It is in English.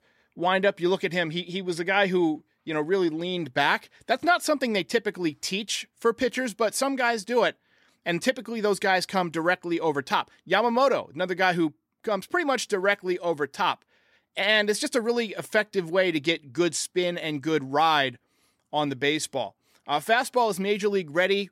windup. You look at him, he he was a guy who, you know, really leaned back. That's not something they typically teach for pitchers, but some guys do it. And typically those guys come directly over top. Yamamoto, another guy who Comes pretty much directly over top. And it's just a really effective way to get good spin and good ride on the baseball. Uh, fastball is major league ready